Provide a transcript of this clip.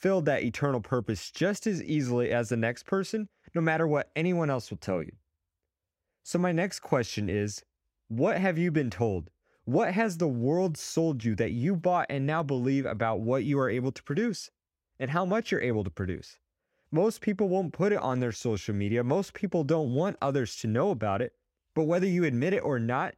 that eternal purpose just as easily as the next person, no matter what anyone else will tell you? So, my next question is What have you been told? What has the world sold you that you bought and now believe about what you are able to produce and how much you're able to produce? Most people won't put it on their social media. Most people don't want others to know about it. But whether you admit it or not,